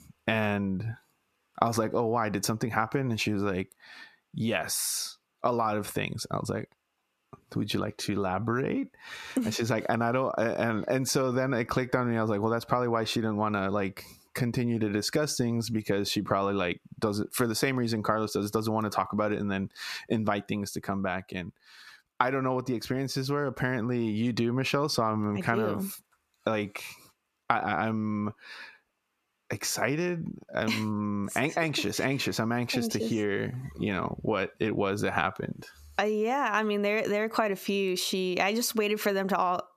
and i was like oh why did something happen and she was like yes a lot of things and i was like would you like to elaborate and she's like and i don't and and so then it clicked on me i was like well that's probably why she didn't want to like continue to discuss things because she probably like does it for the same reason carlos does doesn't want to talk about it and then invite things to come back and I don't know what the experiences were. Apparently, you do, Michelle. So I'm kind I of like, I, I'm excited. I'm an- anxious, anxious. I'm anxious, anxious to hear, you know, what it was that happened. Uh, yeah, I mean, there there are quite a few. She, I just waited for them to all